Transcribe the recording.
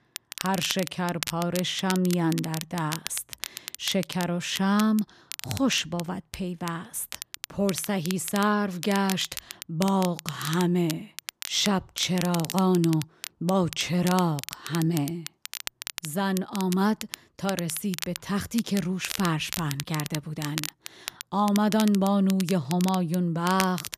هر شکر پار شمیان در دست شکر و شم خوش باود پیوست پرسهی سرو گشت باغ همه شب چراغان و با چراغ همه زن آمد تا رسید به تختی که روش فرش پهن کرده بودن آمدان بانوی همایون